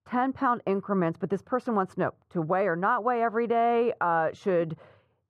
10 pound increments, but this person wants to know, to weigh or not weigh every day, uh should